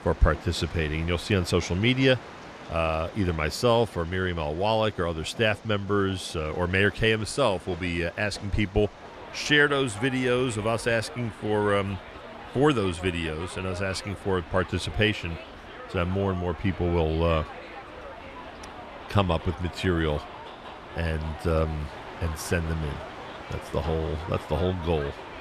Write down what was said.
for participating. And you'll see on social media uh, either myself or Miriam Al Wallach or other staff members uh, or mayor k himself will be uh, asking people share those videos of us asking for, um, for those videos and us asking for participation. So that more and more people will uh, come up with material, and um, and send them in. That's the whole. That's the whole goal: